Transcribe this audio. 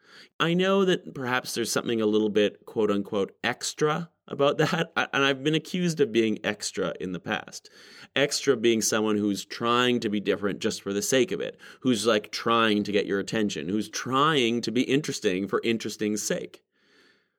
I know that perhaps there's something a little bit, quote unquote, extra about that, and I've been accused of being extra in the past. Extra being someone who's trying to be different just for the sake of it, who's like trying to get your attention, who's trying to be interesting for interesting's sake.